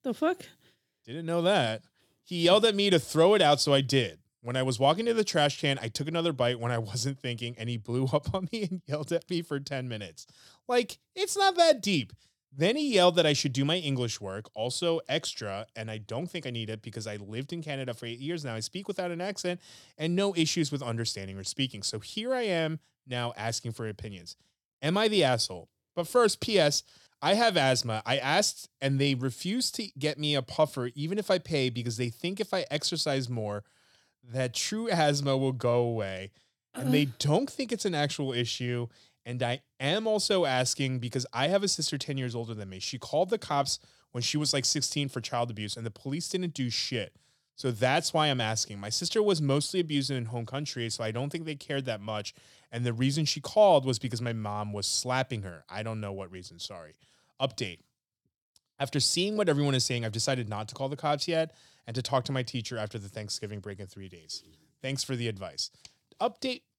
The fuck? Didn't know that. He yelled at me to throw it out, so I did. When I was walking to the trash can, I took another bite when I wasn't thinking, and he blew up on me and yelled at me for 10 minutes. Like, it's not that deep. Then he yelled that I should do my English work, also extra, and I don't think I need it because I lived in Canada for eight years. Now I speak without an accent and no issues with understanding or speaking. So here I am now asking for opinions. Am I the asshole? But first, P.S. I have asthma. I asked, and they refuse to get me a puffer, even if I pay, because they think if I exercise more, that true asthma will go away. And they don't think it's an actual issue. And I am also asking because I have a sister 10 years older than me. She called the cops when she was like 16 for child abuse. And the police didn't do shit. So that's why I'm asking. My sister was mostly abused in home country. So I don't think they cared that much. And the reason she called was because my mom was slapping her. I don't know what reason. Sorry. Update. After seeing what everyone is saying, I've decided not to call the cops yet. And to talk to my teacher after the Thanksgiving break in three days. Thanks for the advice. Update